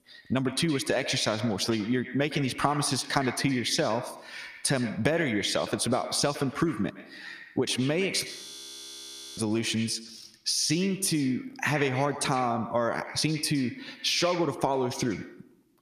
number two was to exercise more. So you're making these promises kind of to yourself to better yourself. It's about self improvement, which may explain resolutions. Seem to have a hard time or seem to struggle to follow through.